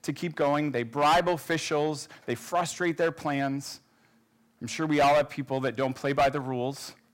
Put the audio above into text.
to keep going, they bribe officials, they frustrate their plans. I'm sure we all have people that don't play by the rules.